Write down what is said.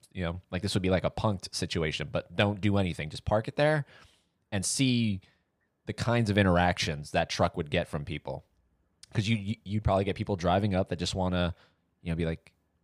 You know, like this would be like a punked situation, but don't do anything. Just park it there and see the kinds of interactions that truck would get from people. Cause you you'd probably get people driving up that just wanna, you know, be like,